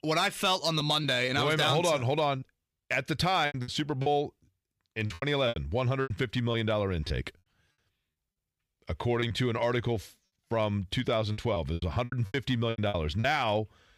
what i felt on the monday and wait, i was like hold so on hold on at the time the super bowl in 2011 $150 million intake according to an article f- from 2012 it was $150 million now